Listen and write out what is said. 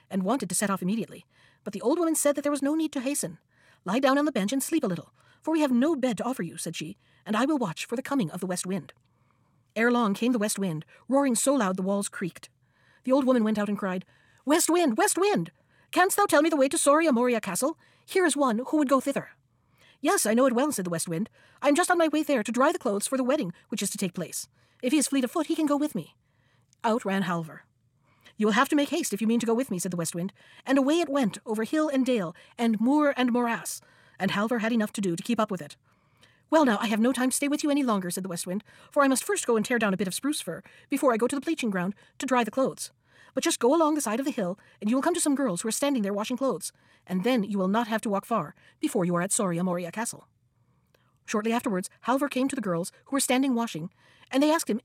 and wanted to set off immediately but the old woman said that there was no need to hasten lie down on the bench and sleep a little for we have no bed to offer you, said she, and I will watch for the coming of the west wind. Ere long came the west wind, roaring so loud the walls creaked. The old woman went out and cried, "West wind, west wind, canst thou tell me the way to Soria Moria castle? Here is one who would go thither." "Yes, I know it well," said the west wind i am just on my way there to dry the clothes for the wedding which is to take place if he is fleet of foot he can go with me out ran halvor you will have to make haste if you mean to go with me said the west wind and away it went over hill and dale and moor and morass and halvor had enough to do to keep up with it well now i have no time to stay with you any longer said the west wind for i must first go and tear down a bit of spruce fir before i go to the bleaching ground to dry the clothes but just go along the side of the hill and you will come to some girls who are standing there washing clothes and then you will not have to walk far before you are at soria moria castle. shortly afterwards halvor came to the girls who were standing washing and they asked him